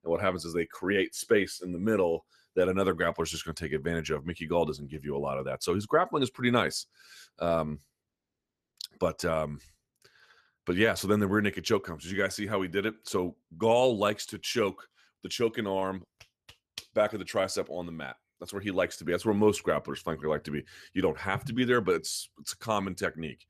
and what happens is they create space in the middle. That another grappler is just going to take advantage of. Mickey Gall doesn't give you a lot of that. So his grappling is pretty nice. Um, but um, but yeah, so then the rear naked choke comes. Did you guys see how he did it? So Gall likes to choke the choking arm, back of the tricep on the mat that's where he likes to be that's where most grapplers frankly like to be you don't have to be there but it's it's a common technique